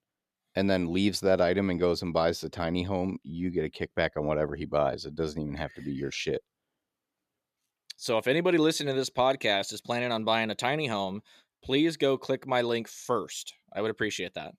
and then leaves that item and goes and buys the tiny home you get a kickback on whatever he buys it doesn't even have to be your shit so if anybody listening to this podcast is planning on buying a tiny home please go click my link first i would appreciate that.